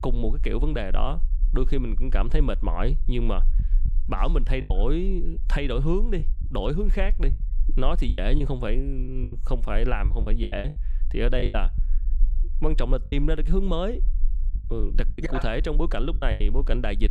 cùng một cái kiểu vấn đề đó đôi khi mình cũng cảm thấy mệt mỏi nhưng mà bảo mình thay đổi thay đổi hướng đi đổi hướng khác đi nói thì dễ nhưng không phải không phải làm không phải dễ thì ở đây là quan trọng là tìm ra được hướng mới đặc biệt cụ thể trong bối cảnh lúc này bối cảnh đại